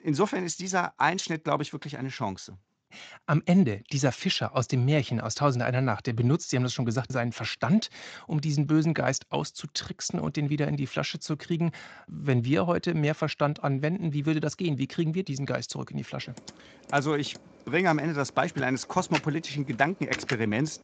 insofern ist dieser Einschnitt, glaube ich, wirklich eine Chance. Am Ende dieser Fischer aus dem Märchen aus Tausendeiner einer Nacht, der benutzt, Sie haben das schon gesagt, seinen Verstand, um diesen bösen Geist auszutricksen und den wieder in die Flasche zu kriegen. Wenn wir heute mehr Verstand anwenden, wie würde das gehen? Wie kriegen wir diesen Geist zurück in die Flasche? Also ich ich bringe am Ende das Beispiel eines kosmopolitischen Gedankenexperiments,